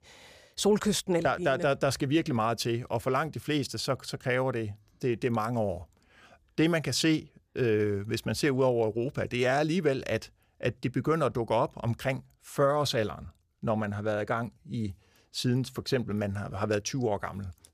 Solkysten. eller der, der, der, der skal virkelig meget til, og for langt de fleste, så, så kræver det, det, det er mange år. Det man kan se, øh, hvis man ser ud over Europa, det er alligevel, at, at det begynder at dukke op omkring 40-årsalderen, når man har været i gang i siden for eksempel man har været 20 år gammel.